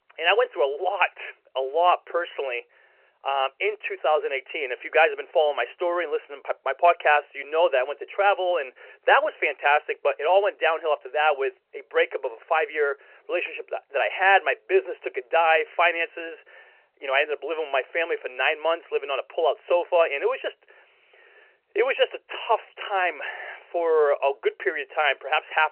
and i went through a lot a lot personally um, in 2018, if you guys have been following my story and listening to my podcast, you know that I went to travel, and that was fantastic. But it all went downhill after that, with a breakup of a five-year relationship that, that I had. My business took a die, finances. You know, I ended up living with my family for nine months, living on a pull-out sofa, and it was just, it was just a tough time for a good period of time, perhaps